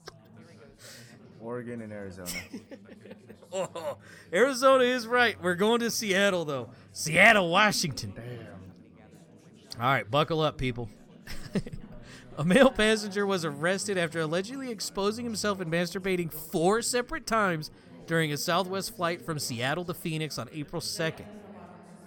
Oregon and Arizona oh Arizona is right we're going to Seattle though Seattle Washington damn all right buckle up people A male passenger was arrested after allegedly exposing himself and masturbating four separate times during a Southwest flight from Seattle to Phoenix on April 2nd.